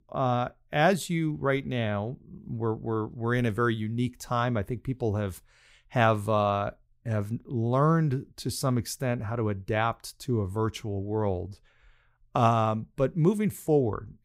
uh as you right now we're we're, we're in a very unique time i think people have have uh have learned to some extent how to adapt to a virtual world. Um, but moving forward,